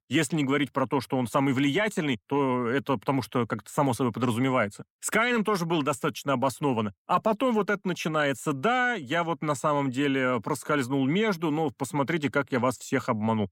Если не говорить про то, что он самый влиятельный, то это потому что как-то само собой подразумевается. С Кайном тоже было достаточно обосновано. А потом вот это начинается. Да, я вот на самом деле проскользнул между, но посмотрите, как я вас всех обманул.